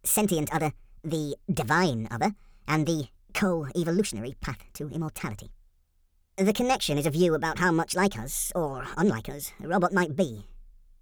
sentient other, the divine other, and the Co evolutionary path to immortality. The connection is a view about how much like us, or unlike us, a robot might be.